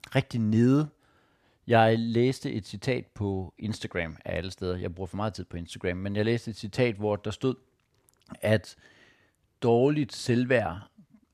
rigtig nede. Jeg læste et citat på Instagram af alle steder. Jeg bruger for meget tid på Instagram. Men jeg læste et citat, hvor der stod, at dårligt selvværd,